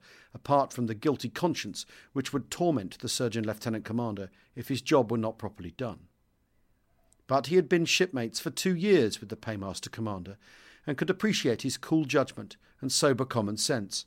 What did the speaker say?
apart from the guilty conscience which would torment the surgeon lieutenant commander if his job were not properly done. but he had been shipmates for two years with the paymaster commander and could appreciate his cool judgment and sober common sense.